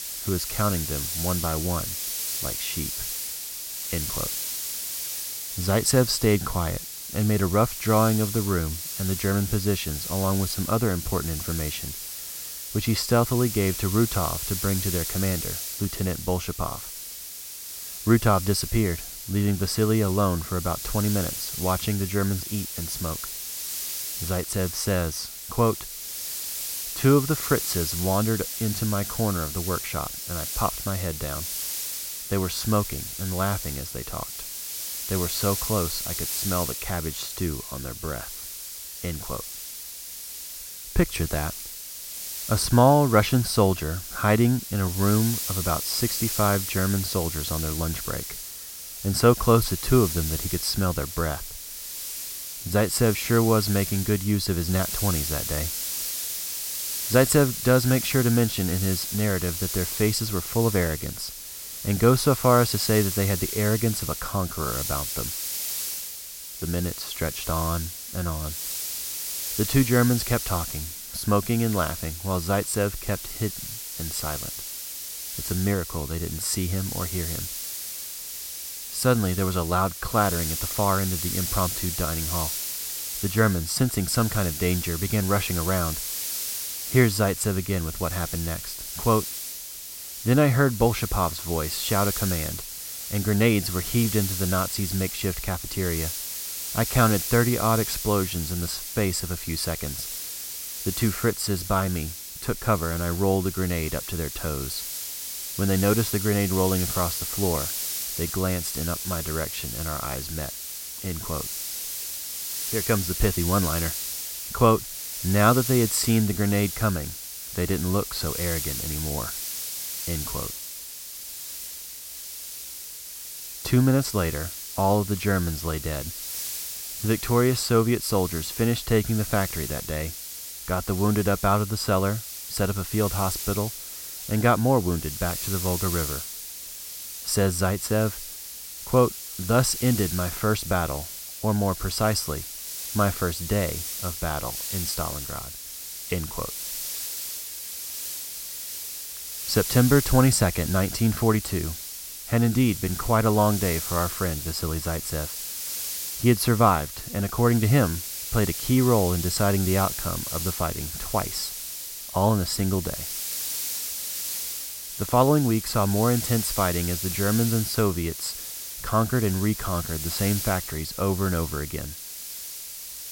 who was counting them one by one like sheep quote. "zaitsev stayed quiet and made a rough drawing of the room and the German positions along with some other important information, which he stealthily gave to Rutov to bring to their commander, Lieutenant Bolshapov. Rutov disappeared, leaving Vasily alone for about twenty minutes, watching the Germans eat and smoke. Zaitsev says, quote, Two of the Fritzes wandered into my corner of the workshop, and I popped my head down. They were smoking and laughing as they talked. They were so close I could smell the cabbage stew on their breath." Picture that: a small Russian soldier hiding in a room of about sixty five German soldiers on their lunch break, and so close to two of them that he could smell their breath. Zaitsev sure was making good use of his nat twenties that day. Zaitsev does make sure to mention in his narrative that their faces were full of arrogance. And go so far as to say that they had the arrogance of a conqueror about them. The minutes stretched on and on. The two Germans kept talking, smoking and laughing, while Zaitsev kept hidden and silent. It's a miracle they didn't see him or hear him. Suddenly there was a loud clattering at the far end of the impromptu dining hall. The Germans, sensing some kind of danger, began rushing around. Here's Zaitsev again with what happened next. Quote, then I heard Bolshepov's voice shout a command, and grenades were heaved into the Nazis' makeshift cafeteria. I counted thirty odd explosions in the space of a few seconds. The two Fritzes by me took cover, and I rolled a grenade up to their toes. When they noticed the grenade rolling across the floor, they glanced in up my direction, and our eyes met. End quote. Here comes the pithy one-liner. Quote, now that they had seen the grenade coming, they didn't look so arrogant any more. End quote. Two minutes later, all of the Germans lay dead. The victorious Soviet soldiers finished taking the factory that day, got the wounded up out of the cellar, set up a field hospital, and got more wounded back to the Volga River. Says Zaitsev, quote, Thus ended my first battle, or more precisely, my first day of battle in Stalingrad. End quote september twenty second nineteen forty two had indeed been quite a long day for our friend Vasily Zaitsev. He had survived, and according to him, played a key role in deciding the outcome of the fighting twice, all in a single day. The following week saw more intense fighting as the Germans and Soviets conquered and reconquered the same factories over and over again.